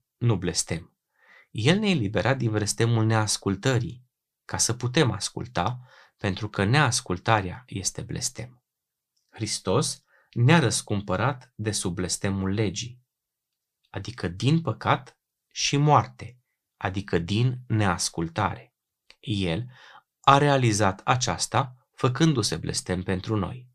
nu blestem. El ne-a eliberat din blestemul neascultării. Ca să putem asculta. Pentru că neascultarea este blestem. Hristos ne-a răscumpărat de sub blestemul legii, adică din păcat și moarte, adică din neascultare. El a realizat aceasta făcându-se blestem pentru noi